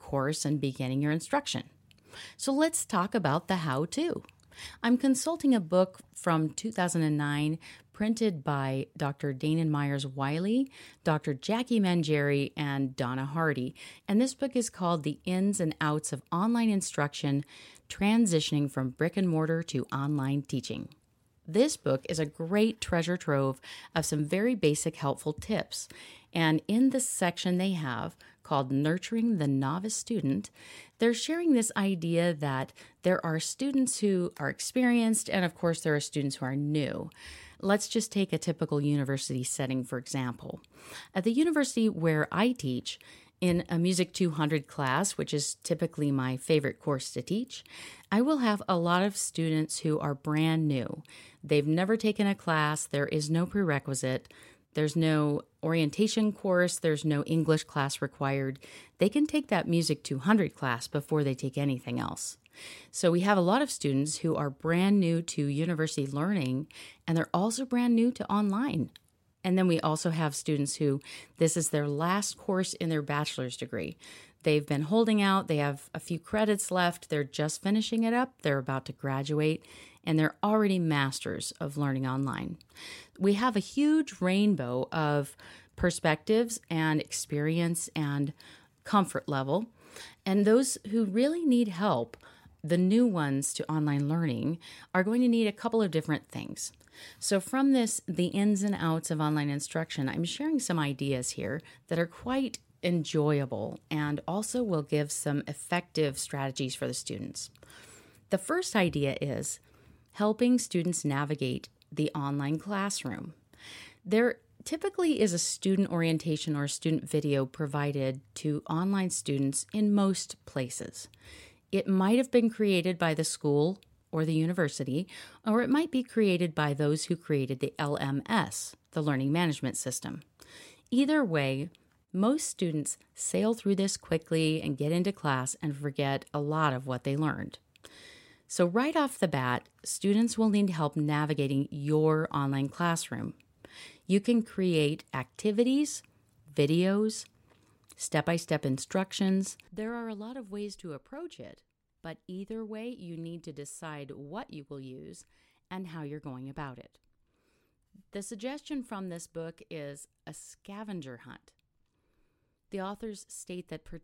course and beginning your instruction. So let's talk about the how to. I'm consulting a book from 2009. Printed by Dr. Dana Myers Wiley, Dr. Jackie Mangieri, and Donna Hardy, and this book is called "The Ins and Outs of Online Instruction: Transitioning from Brick and Mortar to Online Teaching." This book is a great treasure trove of some very basic, helpful tips. And in the section they have called "Nurturing the Novice Student," they're sharing this idea that there are students who are experienced, and of course, there are students who are new. Let's just take a typical university setting, for example. At the university where I teach, in a Music 200 class, which is typically my favorite course to teach, I will have a lot of students who are brand new. They've never taken a class, there is no prerequisite, there's no orientation course, there's no English class required. They can take that Music 200 class before they take anything else. So we have a lot of students who are brand new to university learning and they're also brand new to online. And then we also have students who this is their last course in their bachelor's degree. They've been holding out, they have a few credits left, they're just finishing it up, they're about to graduate and they're already masters of learning online. We have a huge rainbow of perspectives and experience and comfort level and those who really need help the new ones to online learning are going to need a couple of different things. So, from this, the ins and outs of online instruction, I'm sharing some ideas here that are quite enjoyable and also will give some effective strategies for the students. The first idea is helping students navigate the online classroom. There typically is a student orientation or student video provided to online students in most places. It might have been created by the school or the university, or it might be created by those who created the LMS, the learning management system. Either way, most students sail through this quickly and get into class and forget a lot of what they learned. So, right off the bat, students will need to help navigating your online classroom. You can create activities, videos, Step by step instructions. There are a lot of ways to approach it, but either way, you need to decide what you will use and how you're going about it. The suggestion from this book is a scavenger hunt. The authors state that